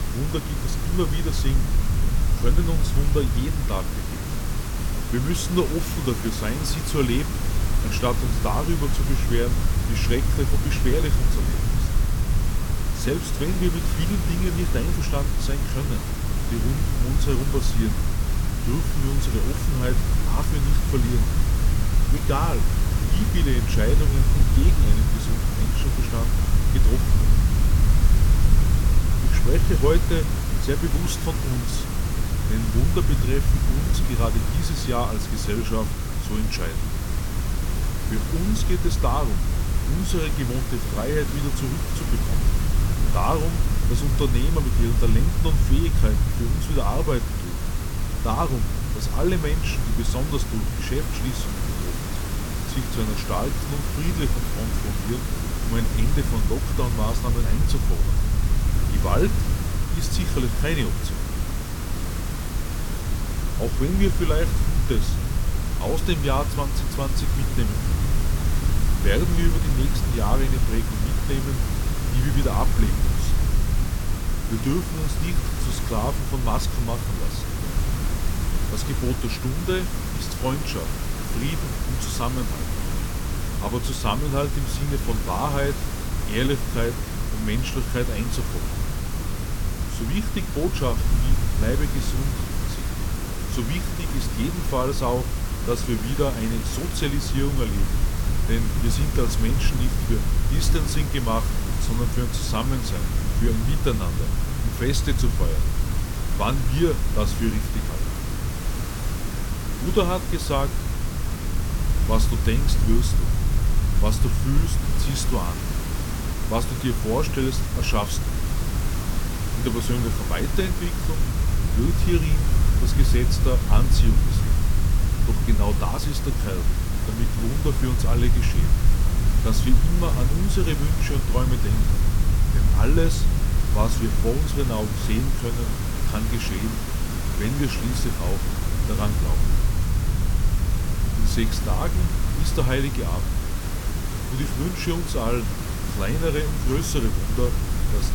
Wunder gibt es immer wieder singt, können uns Wunder jeden Tag begegnen. Wir müssen nur offen dafür sein, sie zu erleben, anstatt uns darüber zu beschweren, wie schrecklich und beschwerlich unser Leben ist. Selbst wenn wir mit vielen Dingen nicht einverstanden sein können, die rund um uns herum passieren, dürfen wir unsere Offenheit dafür nicht verlieren. Egal, wie viele Entscheidungen entgegen einem gesunden Menschenverstand getroffen werden. Ich spreche heute sehr bewusst von uns, denn Wunder betreffen uns gerade dieses Jahr als Gesellschaft so entscheidend. Für uns geht es darum, unsere gewohnte Freiheit wieder zurückzubekommen, darum, dass Unternehmer mit ihren Talenten und Fähigkeiten für uns wieder arbeiten dürfen, Darum, dass alle Menschen, die besonders durch Geschäftsschließungen betroffen sind, sich zu einer starken und friedlichen Front formieren, um ein Ende von Lockdown-Maßnahmen einzufordern. Gewalt ist sicherlich keine Option. Auch wenn wir vielleicht Gutes aus dem Jahr 2020 mitnehmen können, werden wir über die nächsten Jahre eine Prägung mitnehmen, die wir wieder ablegen müssen. Wir dürfen uns nicht zu Sklaven von Masken machen lassen. Das Gebot der Stunde ist Freundschaft, Frieden und Zusammenhalt. Aber Zusammenhalt im Sinne von Wahrheit, Ehrlichkeit und Menschlichkeit einzufordern. So wichtig Botschaften wie bleibe gesund sind, so wichtig ist jedenfalls auch, dass wir wieder eine Sozialisierung erleben. Denn wir sind als Menschen nicht für Distancing gemacht, sondern für ein Zusammensein, für ein Miteinander, um Feste zu feiern. Wann wir das für richtig halten. Buddha hat gesagt, was du denkst, wirst du, was du fühlst, ziehst du an, was du dir vorstellst, erschaffst du. In der persönlichen Weiterentwicklung wird hierin das Gesetz der Anziehung gesehen. Doch genau das ist der Kern, damit Wunder für uns alle geschehen, dass wir immer an unsere Wünsche und Träume denken. Denn alles, was wir vor unseren Augen sehen können, kann geschehen, wenn wir schließlich auch daran glauben. In sechs Tagen ist der Heilige Abend. Und ich wünsche uns allen kleinere und größere Wunder, dass